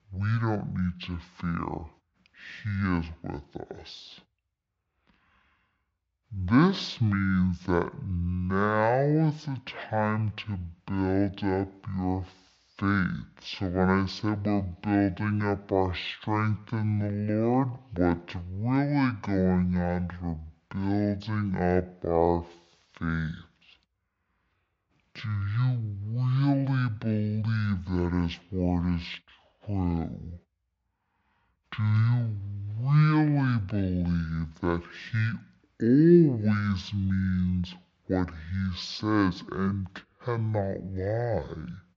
We don't need to fear. He is with us this means that now is the time to build up your faith so when i say we're building up our strength in the lord what's really going on is we're building up our faith. do you really believe that his word is true do you really believe that he always means what he says and cannot lie